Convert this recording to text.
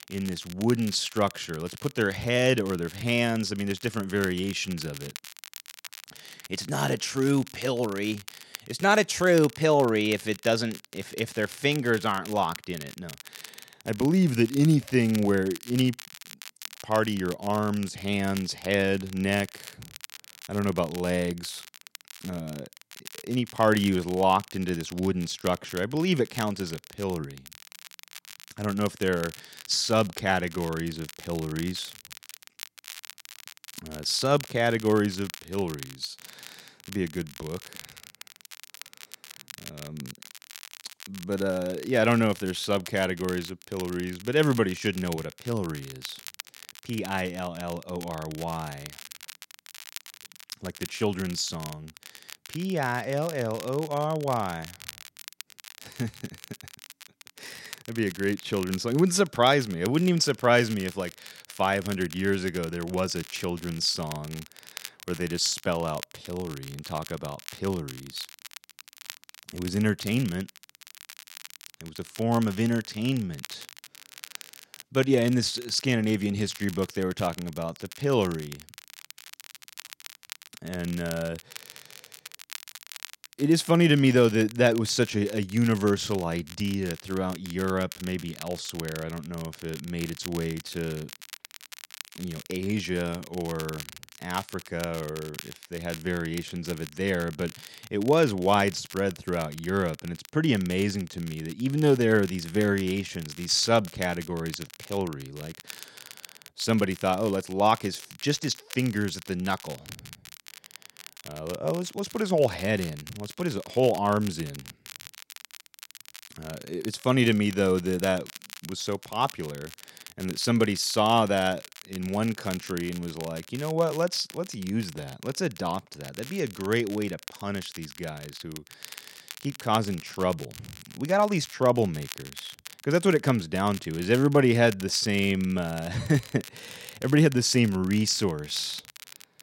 in this wooden structure let's put their head or their hands i mean there's different variations of it it's not a true pillory it's not a true pillory if it doesn't if if their fingers aren't locked in it no i believe that anything where any part of your arms, hands, head, neck, i don't know about legs, uh, any part of you is locked into this wooden structure, i believe it counts as a pillory. i don't know if there are subcategories of pillories. Uh, subcategories of pillories. That would be a good book. Um, but, uh, yeah, I don't know if there's subcategories of pillories, but everybody should know what a pillory is. P I L L O R Y. Like the children's song. P I L L O R Y. That'd be a great children's song. It wouldn't surprise me. It wouldn't even surprise me if, like, 500 years ago, there was a children's song where they just spell out pillory and talk about pillories. It was entertainment. It was a form of entertainment, but yeah, in this Scandinavian history book, they were talking about the pillory. And uh, it is funny to me, though, that that was such a, a universal idea throughout Europe, maybe elsewhere. I don't know if it made its way to, you know, Asia or. Africa, or if they had variations of it there, but it was widespread throughout Europe, and it's pretty amazing to me that even though there are these variations, these subcategories of pillory, like somebody thought, oh, let's lock his just his fingers at the knuckle. Uh, oh, let's let's put his whole head in. Let's put his whole arms in. Uh, it, it's funny to me though that. that was so popular and that somebody saw that in one country and was like you know what let's let's use that let's adopt that that'd be a great way to punish these guys who keep causing trouble we got all these troublemakers cuz that's what it comes down to is everybody had the same uh, everybody had the same resource